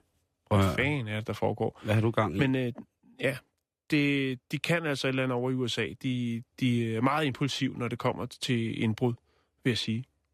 hvad fanden er det, der foregår? Hvad har du gang med? Men, øh, ja, det, De kan altså et eller andet over i USA. De, de er meget impulsive, når det kommer til indbrud